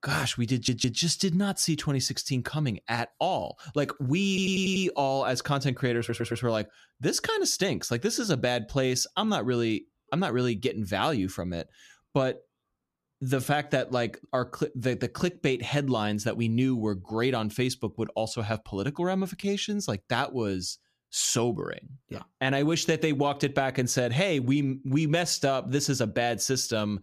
gosh we did just did not see 2016 coming at all. Like we all as content creators were like this kind of stinks. Like this is a bad place. I'm not really I'm not really getting value from it. But the fact that like our cl- the, the clickbait headlines that we knew were great on Facebook would also have political ramifications. Like that was sobering. Yeah, and I wish that they walked it back and said, "Hey, we we messed up. This is a bad system.